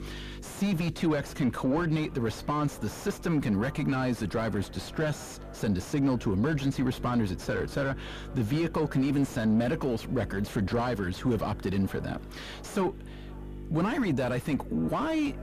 CV2X can coordinate the response, the system can recognize the driver's distress, send a signal to emergency responders, etc., cetera, etc. Cetera. The vehicle can even send medical records for drivers who have opted in for that. So when I read that, I think, why